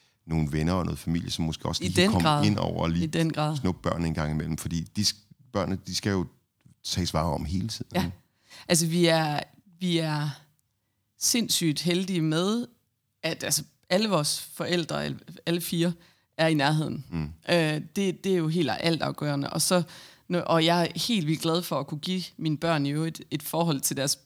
nogle venner og noget familie, som måske også I lige kan komme ind over og snuppe børnene en gang imellem. Fordi de børnene de skal jo tage svar om hele tiden, ja. Altså, vi er vi er sindssygt heldige med at altså alle vores forældre, alle fire er i nærheden. Mm. Øh, det det er jo helt alt afgørende. Og, og jeg er helt vildt glad for at kunne give mine børn jo et et forhold til deres